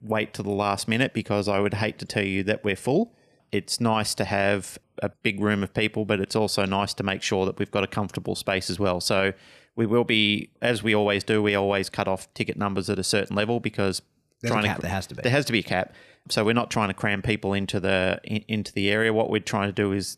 wait to the last minute because i would hate to tell you that we're full it's nice to have a big room of people, but it's also nice to make sure that we've got a comfortable space as well. So we will be, as we always do, we always cut off ticket numbers at a certain level because trying cap, to, there has to be there has to be a cap. So we're not trying to cram people into the in, into the area. What we're trying to do is